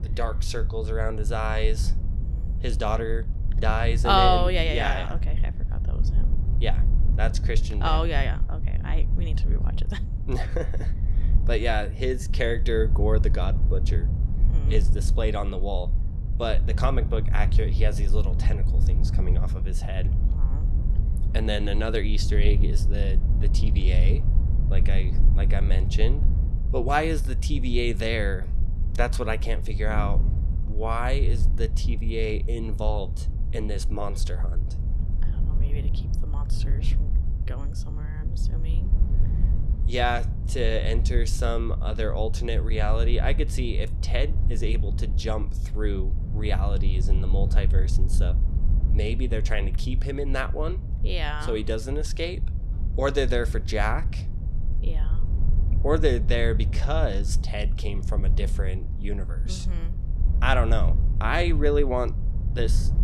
the dark circles around his eyes, mm. his daughter. Dies. In oh it. Yeah, yeah, yeah, yeah, yeah. Okay, I forgot that was him. Yeah, that's Christian. Bale. Oh yeah, yeah. Okay, I we need to rewatch it. Then. but yeah, his character Gore, the God Butcher, mm. is displayed on the wall. But the comic book accurate, he has these little tentacle things coming off of his head. Aww. And then another Easter egg is the the TVA, like I like I mentioned. But why is the TVA there? That's what I can't figure mm. out. Why is the TVA involved? In this monster hunt, I don't know. Maybe to keep the monsters from going somewhere, I'm assuming. Yeah, to enter some other alternate reality, I could see if Ted is able to jump through realities in the multiverse and stuff. Maybe they're trying to keep him in that one. Yeah. So he doesn't escape, or they're there for Jack. Yeah. Or they're there because Ted came from a different universe. Mm -hmm. I don't know. I really want this